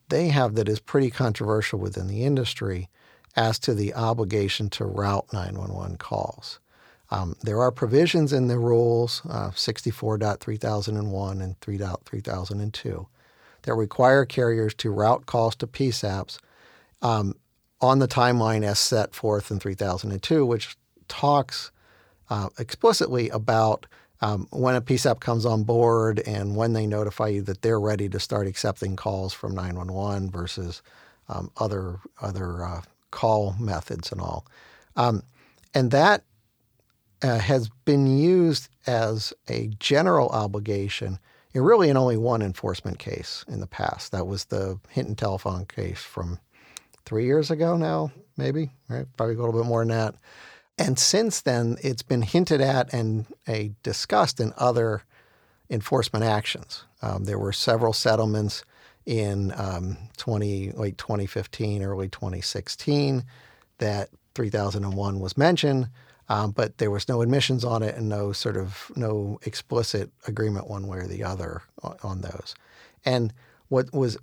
they have that is pretty controversial within the industry as to the obligation to route 911 calls. Um, there are provisions in the rules, uh, 64.3001 and 3.3002, that require carriers to route calls to PSAPs um, on the timeline as set forth in 3002, which talks uh, explicitly about um, when a PSAP comes on board and when they notify you that they're ready to start accepting calls from 911 versus um, other, other uh, call methods and all. Um, and that... Uh, has been used as a general obligation. really in only one enforcement case in the past. That was the Hinton Telephone case from three years ago now, maybe right? probably a little bit more than that. And since then, it's been hinted at and uh, discussed in other enforcement actions. Um, there were several settlements in um, 20, late twenty fifteen, early twenty sixteen that three thousand and one was mentioned. Um, but there was no admissions on it and no sort of no explicit agreement one way or the other on, on those. And what was